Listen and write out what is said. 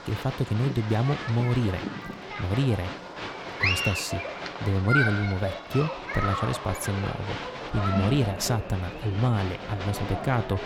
fatto che noi dobbiamo morire. Morire a noi stessi. Deve morire l'uomo vecchio per lasciare spazio al nuovo. Quindi, morire a Satana, al male, al nostro peccato,